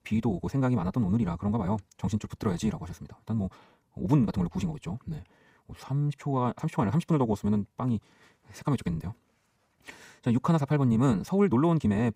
비도 오고 생각이 많았던 오늘이라 그런가 봐요. 정신줄 붙들어야지 라고 하셨습니다. 일단 뭐 (5분) 같은 걸로 구우신 거겠죠. 네. (30초가) (30초) 안에 (30분을) 더 구웠으면은 빵이 새까맣게 좋겠는데요. 6148번님은 서울 놀러 온 김에